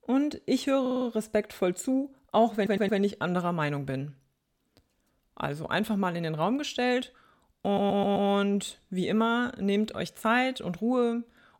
Und ich höre respektvoll zu, auch wenn ich anderer Meinung bin. Also einfach mal in den Raum gestellt und wie immer nehmt euch Zeit und Ruhe